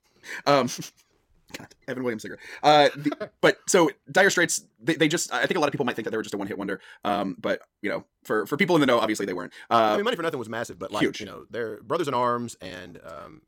Um, God, Evan Williams cigarette. Uh, the, but so Dire Straits. They, they just i think a lot of people might think that they were just a one-hit wonder um, but you know for for people in the know obviously they weren't uh, i mean money for nothing was massive but like huge you know their brothers in arms and um,